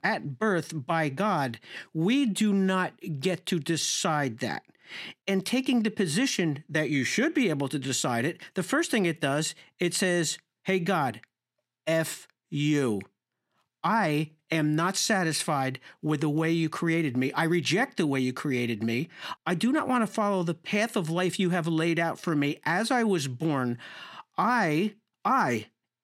at birth by God. We do not get to decide that. And taking the position that you should be able to decide it, the first thing it does, it says, Hey God, F you. I am not satisfied with the way you created me. I reject the way you created me. I do not want to follow the path of life you have laid out for me as I was born. I I